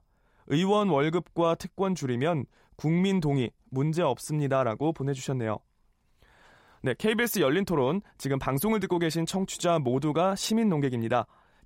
의원 월급과 특권 줄이면 국민 동의 문제 없습니다라고 보내주셨네요. 네, KBS 열린토론 지금 방송을 듣고 계신 청취자 모두가 시민농객입니다.